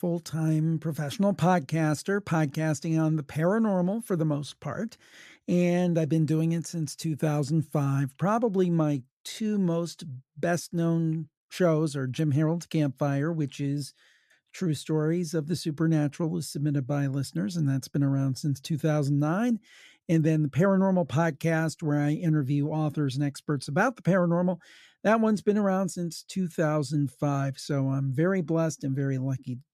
professional podcaster podcasting on the paranormal for the most part and i've been doing it since 2005 probably my two most best known Shows are Jim Harold's Campfire, which is true stories of the supernatural, is submitted by listeners, and that's been around since 2009. And then the Paranormal Podcast, where I interview authors and experts about the paranormal. That one's been around since 2005. So I'm very blessed and very lucky to